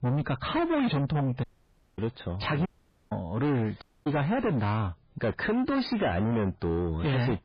뭡니까 카우보이 전통 때문에 그렇죠 자기 예. 방어를 자기가 해야 된다. 그러니까 큰 도시가 아니면 또 예. 사실